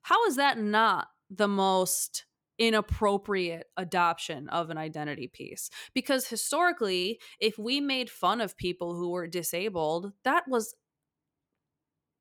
how is that not the most inappropriate adoption of an identity piece because historically if we made fun of people who were disabled that was